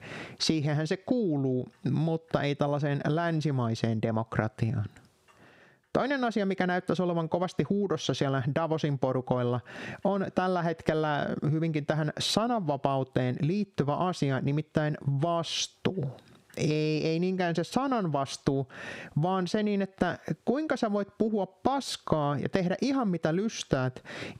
siihenhän se kuuluu, mutta ei tällaiseen länsimaiseen demokratiaan. Toinen asia, mikä näyttäisi olevan kovasti huudossa siellä Davosin porukoilla, on tällä hetkellä hyvinkin tähän sananvapauteen liittyvä asia, nimittäin vastuu. Ei, ei niinkään se sanan vastuu, vaan se niin, että kuinka sä voit puhua paskaa ja tehdä ihan mitä lystäät